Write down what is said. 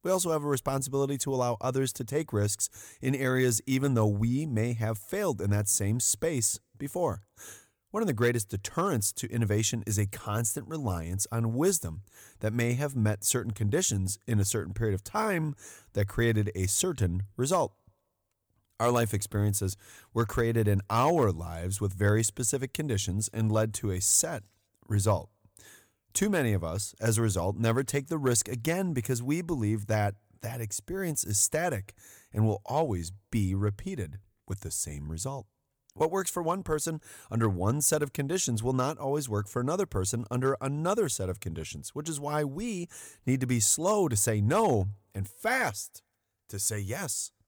We also have a responsibility to allow others to take risks in areas, even though we may have failed in that same space before. One of the greatest deterrents to innovation is a constant reliance on wisdom that may have met certain conditions in a certain period of time that created a certain result. Our life experiences were created in our lives with very specific conditions and led to a set result. Too many of us, as a result, never take the risk again because we believe that that experience is static and will always be repeated with the same result. What works for one person under one set of conditions will not always work for another person under another set of conditions, which is why we need to be slow to say no and fast to say yes.